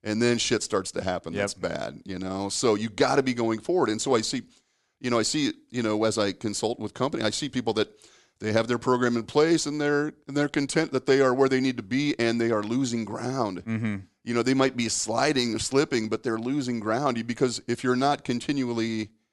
And then shit starts to happen. Yep. That's bad, you know. So you got to be going forward. And so I see, you know, I see, you know, as I consult with companies, I see people that they have their program in place and they and they're content that they are where they need to be, and they are losing ground. Mm-hmm. You know, they might be sliding or slipping, but they're losing ground because if you're not continually